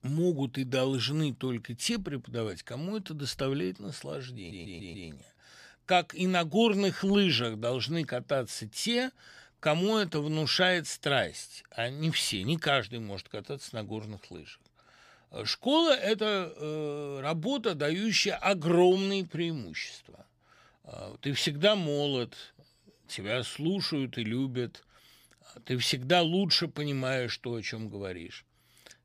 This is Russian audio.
могут и должны только те преподавать, кому это доставляет наслаждение. Как и на горных лыжах должны кататься те, кому это внушает страсть. А не все, не каждый может кататься на горных лыжах. Школа – это работа, дающая огромные преимущества. Ты всегда молод, тебя слушают и любят. Ты всегда лучше понимаешь то, о чем говоришь.